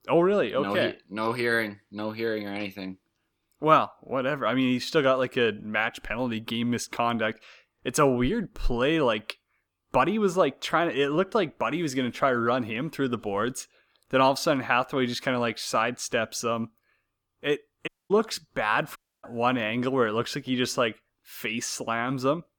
Oh really? Okay. No, he, no hearing. No hearing or anything. Well, whatever. I mean, he still got like a match penalty, game misconduct. It's a weird play. Like, Buddy was like trying to. It looked like Buddy was gonna try to run him through the boards. Then all of a sudden, Hathaway just kind of like sidesteps him. It looks bad from that one angle where it looks like he just like face slams him,